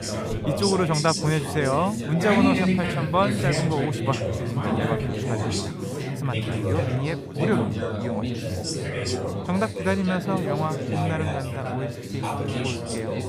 이쪽으로 정답 보내 주세요. 문자 번호 샵 8000번 짧은 거 50원, 긴거 100원 추가됩니다. 스마트 라디오 미니앱 무료로 이용하실 수 있고요. 정답 기다리면서 영화 봄날은 간다 OST 듣고 올게요.